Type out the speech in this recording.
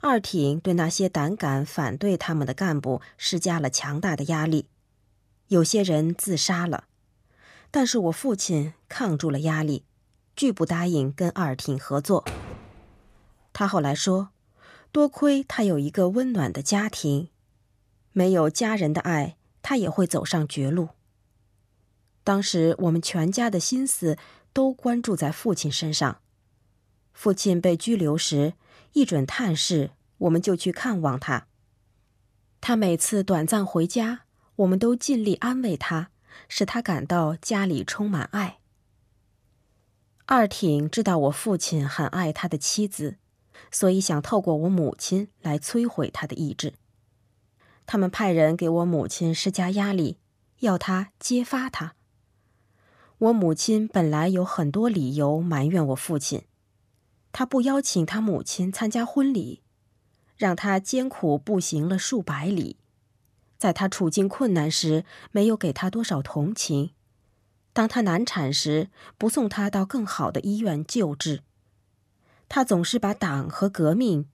二挺对那些胆敢反对他们的干部施加了强大的压力，有些人自杀了。但是我父亲抗住了压力，拒不答应跟二挺合作。他后来说，多亏他有一个温暖的家庭，没有家人的爱，他也会走上绝路。当时我们全家的心思都关注在父亲身上。父亲被拘留时，一准探视，我们就去看望他。他每次短暂回家，我们都尽力安慰他，使他感到家里充满爱。二挺知道我父亲很爱他的妻子，所以想透过我母亲来摧毁他的意志。他们派人给我母亲施加压力，要他揭发他。我母亲本来有很多理由埋怨我父亲。他不邀请他母亲参加婚礼，让他艰苦步行了数百里，在他处境困难时没有给他多少同情，当他难产时不送他到更好的医院救治，他总是把党和革命